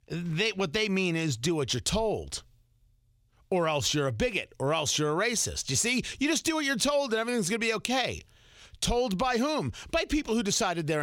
They, what they mean is do what you're told, or else you're a bigot, or else you're a racist. You see? You just do what you're told and everything's gonna be okay. Told by whom? By people who decided